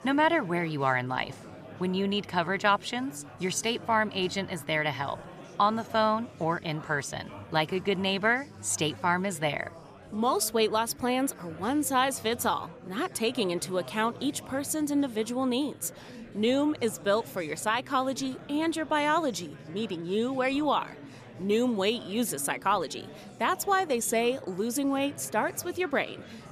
No matter where you are in life, when you need coverage options, your State Farm agent is there to help, on the phone or in person. Like a good neighbor, State Farm is there. Most weight loss plans are one size fits all, not taking into account each person's individual needs. Noom is built for your psychology and your biology, meeting you where you are. Noom Weight uses psychology. That's why they say losing weight starts with your brain,